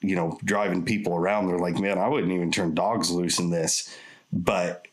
you know, driving people around, they're like, man, I wouldn't even turn dogs loose in this. But